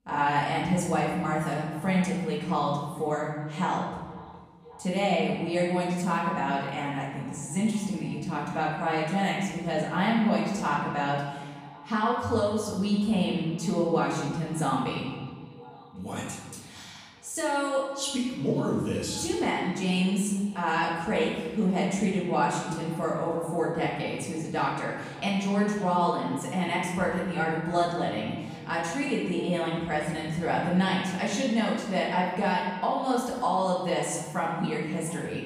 and his wife, Martha, frantically called for help. Today, we are going to talk about, and I think this is interesting that you talked about cryogenics because I am going to talk about how close we came to a Washington zombie. What? so speak more of this two men james uh, craik who had treated washington for over four decades who was a doctor and george rollins an expert in the art of bloodletting uh, treated the ailing president throughout the night i should note that i've got almost all of this from weird history